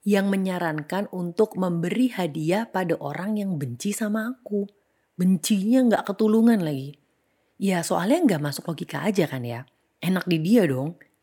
yang menyarankan untuk memberi hadiah pada orang yang benci sama aku. Bencinya gak ketulungan lagi. Ya soalnya nggak masuk logika aja kan ya. Enak di dia dong,